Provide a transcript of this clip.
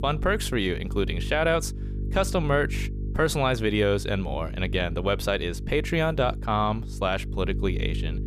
perks for you including shoutouts, custom merch, personalized videos and more. And again, the website is patreon.com/politicallyasian.